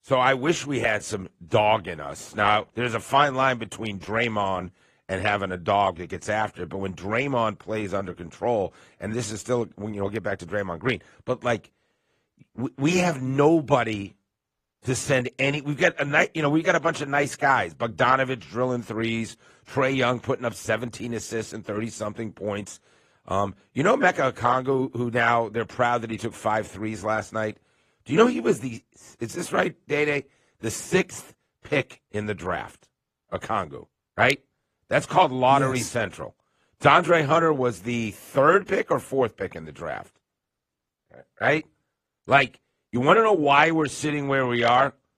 so I wish we had some dog in us. Now there's a fine line between Draymond. And having a dog that gets after it, but when Draymond plays under control, and this is still, you know, we'll get back to Draymond Green, but like we, we have nobody to send any. We've got a night, nice, you know, we've got a bunch of nice guys. Bogdanovich drilling threes, Trey Young putting up seventeen assists and thirty something points. Um, you know, Mecca Congo, who now they're proud that he took five threes last night. Do you know he was the? Is this right, Day Day, the sixth pick in the draft, A Congo, right? That's called Lottery yes. Central. Dandre Hunter was the 3rd pick or 4th pick in the draft. Right? Like you want to know why we're sitting where we are?